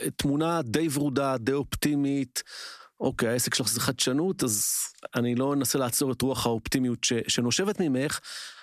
תמונה די ורודה, די אופטימית. אוקיי, okay, העסק שלך זה חדשנות, אז אני לא אנסה לעצור את רוח האופטימיות שנושבת ממך,